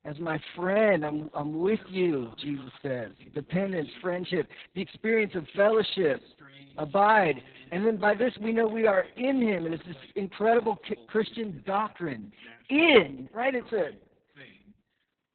as my friend, I'm, I'm with you, Jesus says. Dependence, friendship, the experience of fellowship. Abide. And then by this, we know we are in him. And this is incredible c- Christian doctrine. In, right? It's a,